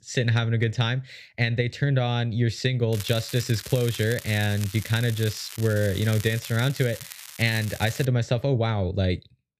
sitting, having a good time. And they turned on your single, Justice is Closure, and you kind of just were, you know, dancing around to it. And I said to myself, oh, wow, like